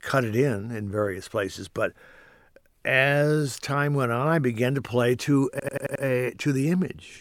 cut it in in various places. But as time went on, I began to play to a to the image